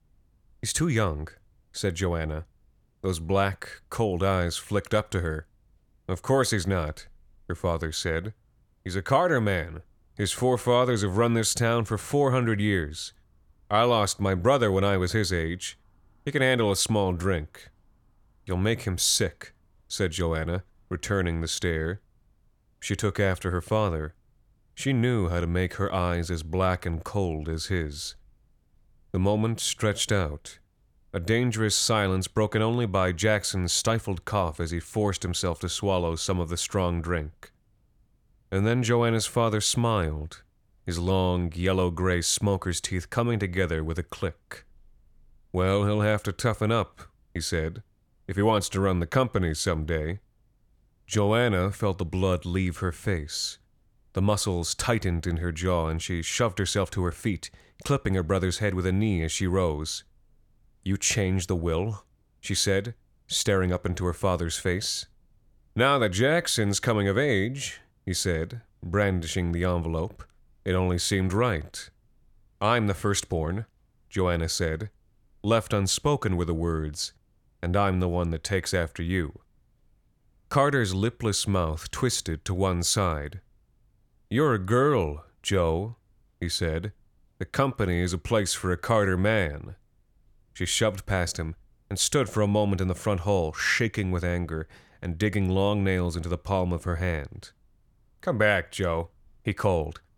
"He's too young," said Joanna. Those black cold eyes flicked up to her. "Of course he's not," her father said. "He's a Carter man. His forefathers have run this town for 400 years. I lost my brother when I was his age. He can handle a small drink. You'll make him sick," said Joanna, returning the stare. She took after her father. She knew how to make her eyes as black and cold as his. The moment stretched out, a dangerous silence broken only by Jackson's stifled cough as he forced himself to swallow some of the strong drink. And then Joanna's father smiled, his long yellow-gray smoker's teeth coming together with a click. "Well, he'll have to toughen up," he said, "if he wants to run the company someday." Joanna felt the blood leave her face. The muscles tightened in her jaw and she shoved herself to her feet, clipping her brother's head with a knee as she rose. You changed the will, she said, staring up into her father's face. Now that Jackson's coming of age, he said, brandishing the envelope, it only seemed right. I'm the firstborn, Joanna said. Left unspoken were the words, and I'm the one that takes after you. Carter's lipless mouth twisted to one side. You're a girl, Joe, he said. The company is a place for a Carter man. She shoved past him and stood for a moment in the front hall, shaking with anger and digging long nails into the palm of her hand. Come back, Joe, he called.